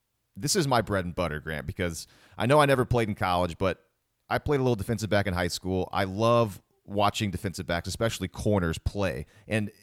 this is my bread and butter grant because i know i never played in college but i played a little defensive back in high school i love watching defensive backs especially corners play and